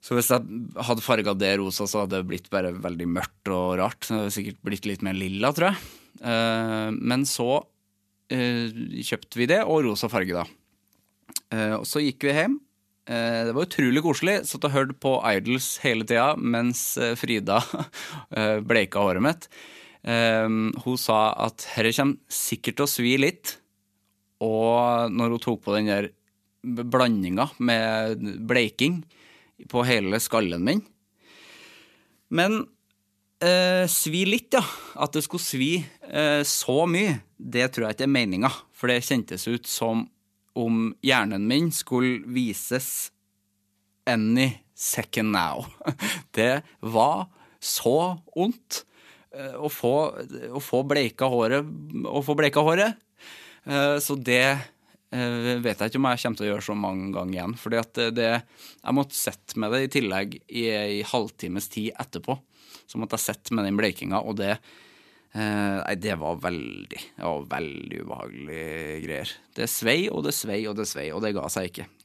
Så hvis jeg hadde farga det rosa, så hadde det blitt bare veldig mørkt og rart. Så det hadde Sikkert blitt litt mer lilla, tror jeg. Men så kjøpte vi det og rosa farge, da. Og så gikk vi hjem. Det var utrolig koselig. Satt og hørte på Idols hele tida mens Frida bleika håret mitt. Hun sa at dette kommer sikkert til å svi litt. Og når hun tok på den der blandinga med bleiking på hele skallen min. Men eh, svi litt, da. Ja. At det skulle svi eh, så mye, det tror jeg ikke er meninga. For det kjentes ut som om hjernen min skulle vises any second now. Det var så ondt å få, å få bleika håret. Å få bleika håret. Eh, så det Uh, vet jeg ikke om jeg til å gjøre så mange ganger igjen. Fordi at det, det, jeg måtte sitte med det i tillegg i en halvtimes tid etterpå. Så måtte jeg sitte med den bleikinga, og det uh, Nei, det var veldig ja, veldig ubehagelige greier. Det svei og det svei, og det svei og det, svei, og det ga seg ikke.